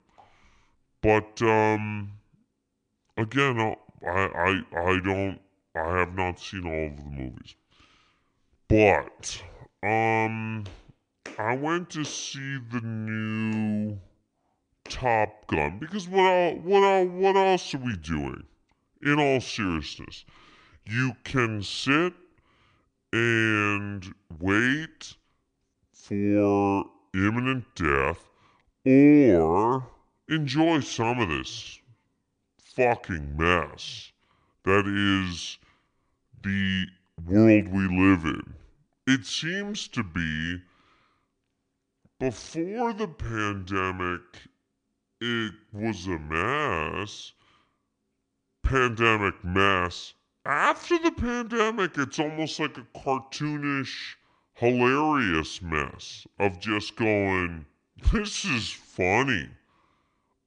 but um, again, I I I don't. I have not seen all of the movies. But um I went to see the new Top Gun because what all, what all, what else are we doing? In all seriousness. You can sit and wait for imminent death or enjoy some of this fucking mess that is the world we live in. It seems to be before the pandemic, it was a mess, pandemic mess. After the pandemic, it's almost like a cartoonish, hilarious mess of just going, This is funny.